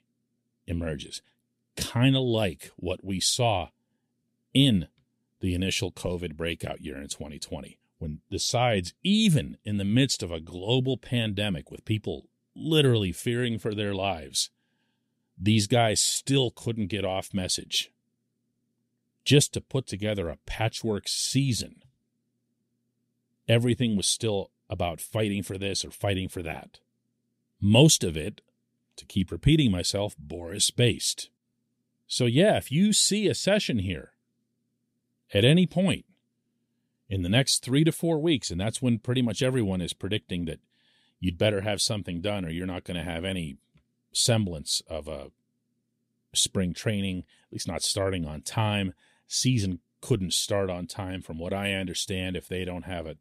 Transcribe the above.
emerges, kind of like what we saw in the initial COVID breakout year in 2020, when the sides, even in the midst of a global pandemic with people literally fearing for their lives, these guys still couldn't get off message. Just to put together a patchwork season, everything was still. About fighting for this or fighting for that. Most of it, to keep repeating myself, Boris based. So, yeah, if you see a session here at any point in the next three to four weeks, and that's when pretty much everyone is predicting that you'd better have something done or you're not going to have any semblance of a spring training, at least not starting on time, season. Couldn't start on time, from what I understand, if they don't have a